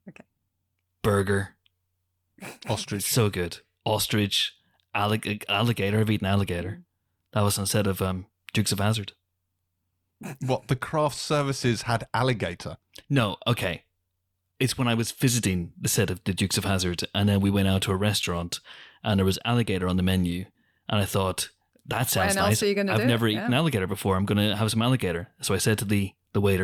Burger. Ostrich. So good. Ostrich. Allig- alligator. I've eaten alligator. Mm. That was instead of um, Dukes of Hazard. What the craft services had alligator? No. Okay. It's when I was visiting the set of the Dukes of Hazard, and then we went out to a restaurant, and there was alligator on the menu, and I thought that sounds and nice. Are you gonna I've do never it? eaten yeah. alligator before. I'm gonna have some alligator. So I said to the the